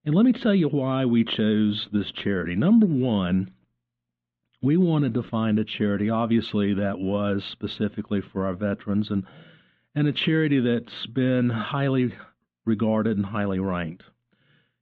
and let me tell you why we chose this charity number one we wanted to find a charity obviously that was specifically for our veterans and and a charity that's been highly regarded and highly ranked.